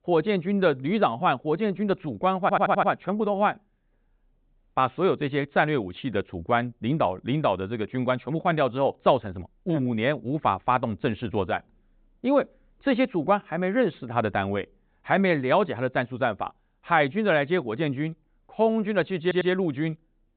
火箭军的旅长换，火箭军的主官换，全部都换，把所有这些战略武器的主官、领导、领导的这个军官全部换掉之后，造成什么？五年无法发动正式作战，因为这些主官还没认识他的单位，还没了解他的战术战法。海军的来接火箭军，空军的去接陆军。